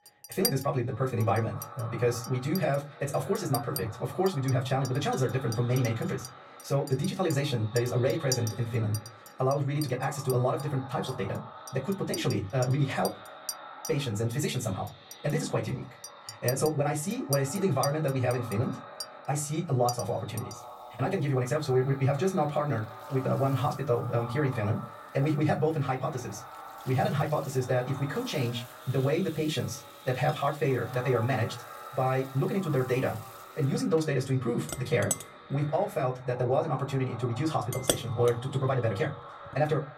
Finland is probably the perfect environment uh, because we do have. It's of course it's not perfect. Of course we do have challenges, but the challenges are different from many many countries. So the digitalization that is already present in Finland allows really to get access to a lot of different types of data that could potentially uh, really help patients and physicians somehow, and this is quite unique. And uh, so when I see what I see the environment that we have in Finland, I see lots of opportunities. And I can give you one example. So we, we, we have just now partnered with uh, one hospital um, here in Finland, and we, we had both an hypothesis. We had an hypothesis that if we could change the way the patients that have heart failure, that they are managed by looking into their data, and using those data to improve the care we all felt that there was an opportunity to reduce hospitalization or to, to provide a better care and after